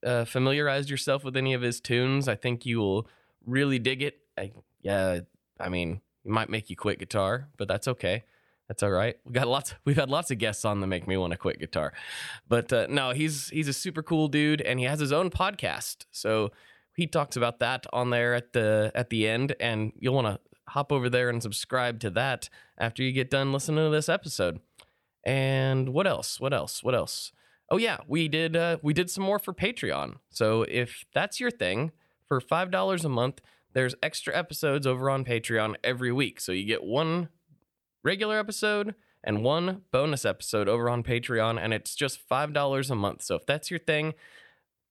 uh, familiarized yourself with any of his tunes. I think you will really dig it. I, yeah, I mean, you might make you quit guitar, but that's okay. That's all right. We got lots. We've had lots of guests on the Make Me Want to Quit Guitar, but uh, no, he's he's a super cool dude, and he has his own podcast. So he talks about that on there at the at the end, and you'll want to hop over there and subscribe to that after you get done listening to this episode. And what else? What else? What else? Oh yeah, we did uh, we did some more for Patreon. So if that's your thing, for five dollars a month, there's extra episodes over on Patreon every week. So you get one regular episode and one bonus episode over on Patreon, and it's just five dollars a month. So if that's your thing,